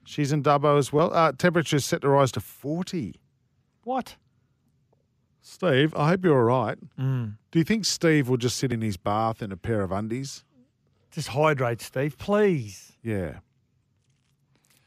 She's in Dubbo as well. Uh, temperatures set to rise to forty. What, Steve? I hope you're alright. Mm. Do you think Steve will just sit in his bath in a pair of undies? Just hydrate, Steve, please. Yeah.